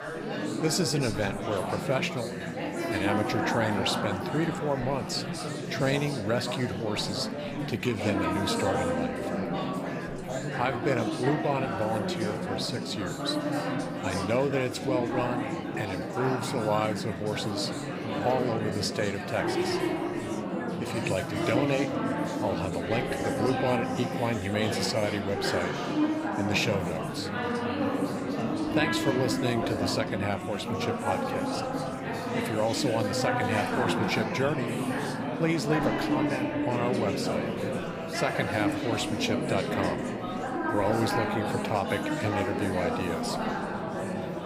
This is an event where professional and amateur trainers spend three to four months. Training rescued horses to give them a new start in life. I've been a Blue Bonnet volunteer for six years. I know that it's well run and improves the lives of horses all over the state of Texas. If you'd like to donate, I'll have a link to the Blue Bonnet Equine Humane Society website in the show notes. Thanks for listening to the Second Half Horsemanship Podcast. If you're also on the Second Half Horsemanship journey, Please leave a comment on our website, secondhalfhorsemanship.com. We're always looking for topic and interview ideas.